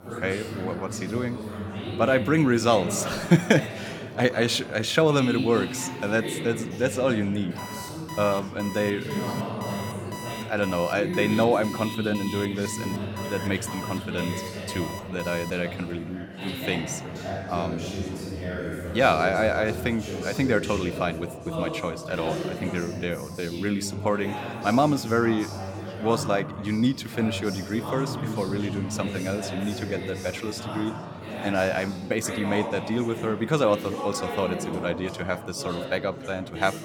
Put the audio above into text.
okay wh- what's he doing but i bring results i i sh- i show them it works and that's that's that's all you need uh, and they i don't know I, they know i'm confident in doing this and that makes them confident too that i that i can really do do things um yeah I, I i think i think they're totally fine with with my choice at all i think they're they're they're really supporting my mom is very was like you need to finish your degree first before really doing something else you need to get that bachelor's degree and i i basically made that deal with her because i also, also thought it's a good idea to have this sort of backup plan to have